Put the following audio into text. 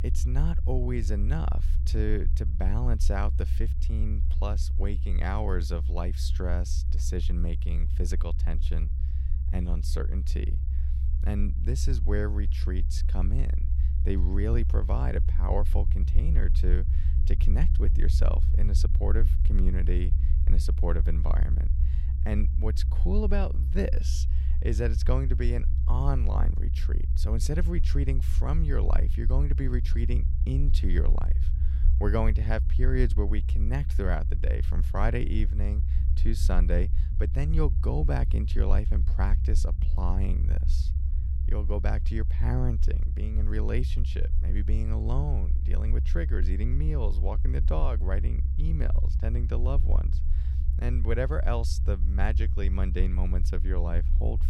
it's not always enough to to balance out the 15 plus waking hours of life stress, decision making, physical tension and uncertainty. And this is where retreats come in. They really provide a powerful container to, to connect with yourself in a supportive community, in a supportive environment. And what's cool about this is that it's going to be an online retreat. So instead of retreating from your life, you're going to be retreating into your life. We're going to have periods where we connect throughout the day from Friday evening to Sunday, but then you'll go back into your life and practice applying this you'll go back to your parenting being in relationship maybe being alone dealing with triggers eating meals walking the dog writing emails tending to loved ones and whatever else the magically mundane moments of your life hold